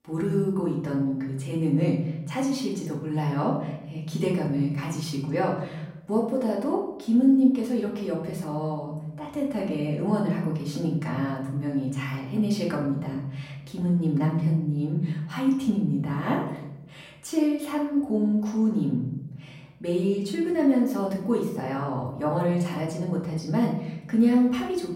모르고 있던 그 재능을 찾으실지도 몰라요. 네, 기대감을 가지시고요. 무엇보다도 김은님께서 이렇게 옆에서 따뜻하게 응원을 하고 계시니까 분명히 잘 해내실 겁니다. 김은님 남편님, 화이팅입니다. 7309님 매일 출근하면서 듣고 있어요 영어를 잘하지는 못하지만 그냥 팝이